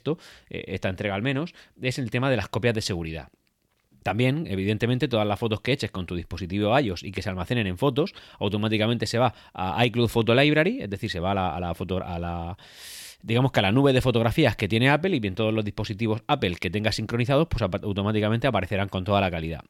eh, esta entrega al menos es el tema de las copias de seguridad también evidentemente todas las fotos que eches con tu dispositivo ios y que se almacenen en fotos automáticamente se va a icloud photo library es decir se va a la, a la foto a la Digamos que a la nube de fotografías que tiene Apple y bien todos los dispositivos Apple que tenga sincronizados, pues automáticamente aparecerán con toda la calidad.